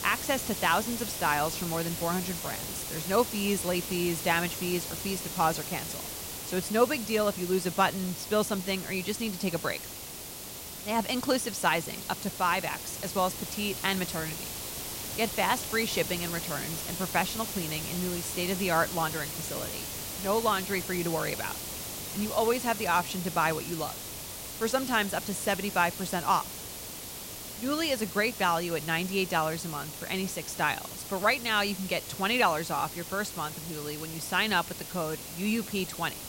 Access to thousands of styles from more than 400 brands. There's no fees, late fees, damage fees, or fees to pause or cancel. So it's no big deal if you lose a button, spill something, or you just need to take a break. They have inclusive sizing up to 5X, as well as petite and maternity. Get fast free shipping and returns and professional cleaning in newly state of the art laundering facility. No laundry for you to worry about. And you always have the option to buy what you love. For sometimes up to 75% off. Newly is a great value at $98 a month for any six styles, but right now you can get $20 off your first month of Newly when you sign up with the code UUP20.